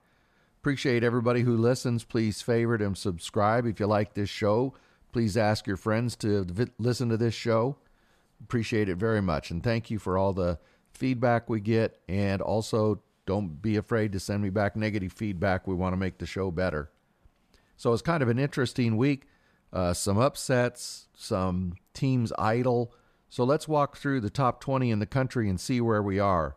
Appreciate everybody who listens. Please favorite and subscribe if you like this show please ask your friends to vi- listen to this show appreciate it very much and thank you for all the feedback we get and also don't be afraid to send me back negative feedback we want to make the show better so it's kind of an interesting week uh, some upsets some teams idle so let's walk through the top 20 in the country and see where we are